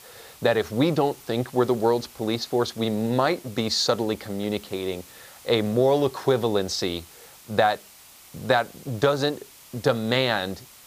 that if we don't think we're the world's police force, we might be subtly communicating a moral equivalency that, that doesn't demand.